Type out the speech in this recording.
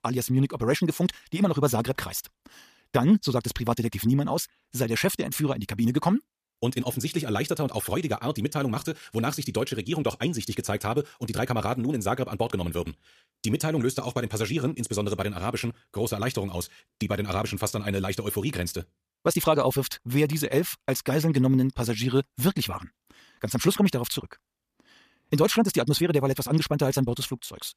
Alias Munich Operation gefunkt, die immer noch über Zagreb kreist. Dann, so sagt das Privatdetektiv Niemann aus, sei der Chef der Entführer in die Kabine gekommen. Und in offensichtlich erleichterter und auf freudiger Art die Mitteilung machte, wonach sich die deutsche Regierung doch einsichtig gezeigt habe und die drei Kameraden nun in Zagreb an Bord genommen würden. Die Mitteilung löste auch bei den Passagieren, insbesondere bei den Arabischen, große Erleichterung aus, die bei den Arabischen fast an eine leichte Euphorie grenzte. Was die Frage aufwirft, wer diese elf als Geiseln genommenen Passagiere wirklich waren. Ganz am Schluss komme ich darauf zurück. In Deutschland ist die Atmosphäre der Wahl etwas angespannter als an Bord des Flugzeugs.